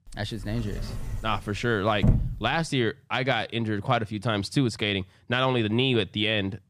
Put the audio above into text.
just dangerous nah for sure like last year i got injured quite a few times too with skating not only the knee at the end